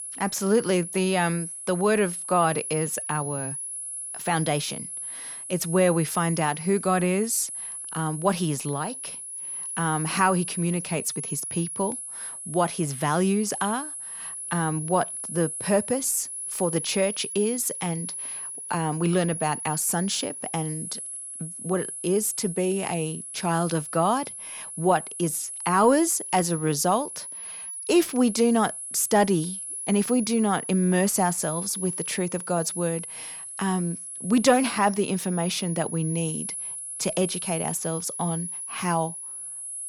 Absolutely, the um, the Word of God is our foundation. It's where we find out who God is, um, what He is like, um, how He communicates with His people, what His values are, um, what the purpose for the church is, and um, we learn about our sonship and what it is to be a child of God. What is ours as a result if we do not study? And if we do not immerse ourselves with the truth of God's word, um, we don't have the information that we need to educate ourselves on how